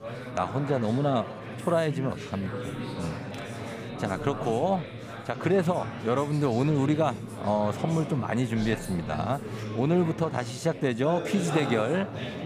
나 혼자 너무나 초라해지면 어떡합니까? 음. 자 그렇고 자 그래서 여러분들 오늘 우리가 어, 선물 좀 많이 준비했습니다. 오늘부터 다시 시작되죠. 퀴즈 대결.